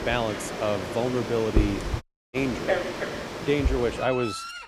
balance of vulnerability danger danger which i was